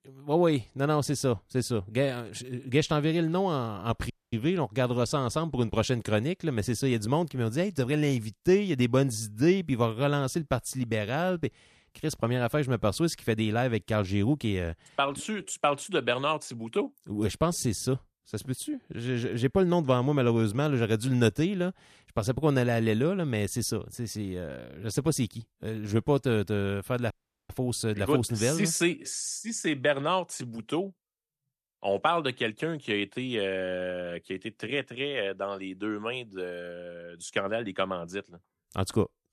hein? oh oui, non, non, c'est ça. c'est Guy, ça. Je, je, je, je t'enverrai le nom en, en privé. On regardera ça ensemble pour une prochaine chronique. Là, mais c'est ça, il y a du monde qui m'a dit « Hey, tu devrais l'inviter, il a des bonnes idées, puis il va relancer le Parti libéral. » Chris, première affaire que je me perçois, c'est qu'il fait des lives avec Carl Giroux qui euh, est... Tu parles-tu de Bernard Thiboutot? Oui, je pense que c'est ça. Ça se peut-tu je, je, J'ai pas le nom devant moi malheureusement. Là. J'aurais dû le noter. Là. Je pensais pas qu'on allait aller là, là mais c'est ça. C'est, c'est, euh, je sais pas c'est qui. Euh, je veux pas te, te faire de la fausse nouvelle. Si c'est, si c'est Bernard Thiboutot, on parle de quelqu'un qui a été euh, qui a été très très euh, dans les deux mains de, euh, du scandale des commandites. Là. En tout cas.